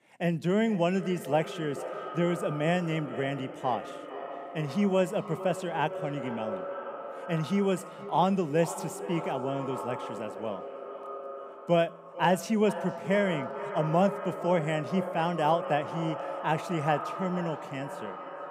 and during one of these lectures there was a man named randy posh and he was a professor at carnegie mellon and he was on the list to speak at one of those lectures as well but as he was preparing a month beforehand he found out that he actually had terminal cancer